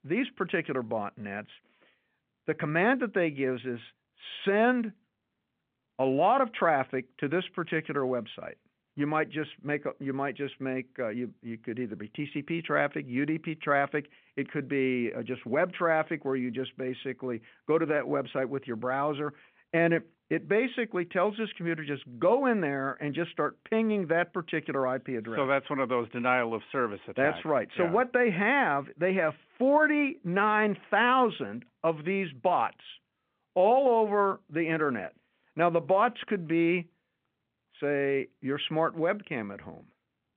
these particular botnets, the command that they give is send a lot of traffic to this particular website. You might just make. A, you might just make. A, you. You could either be TCP traffic, UDP traffic. It could be just web traffic, where you just basically go to that website with your browser, and it it basically tells this computer just go in there and just start pinging that particular IP address. So that's one of those denial of service attacks. That's right. So yeah. what they have, they have forty nine thousand of these bots, all over the internet. Now the bots could be. Say your smart webcam at home,